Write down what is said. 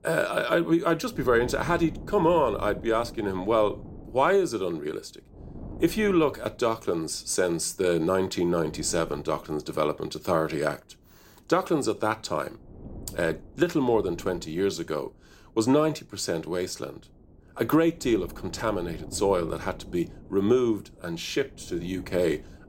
I, I, I'd just be very interested. Had he come on, I'd be asking him, well, why is it unrealistic? If you look at Docklands since the 1997 Docklands Development Authority Act, Docklands at that time, uh, little more than 20 years ago, was 90% wasteland a great deal of contaminated soil that had to be removed and shipped to the uk